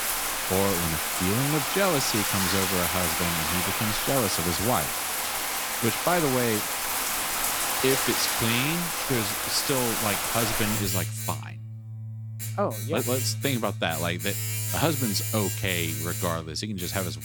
or when a feeling of jealousy comes over a husband and he becomes jealous of his wife, which by the way, if it's clean, there's still like husband is like fine. Oh, yeah. Let, let's think about that. Like, the, the husband's okay regardless. He can just have his